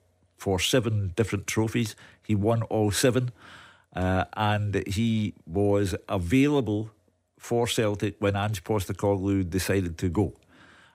for seven different trophies. He won all seven. Uh, and he was available for Celtic when Ange Postacoglu decided to go.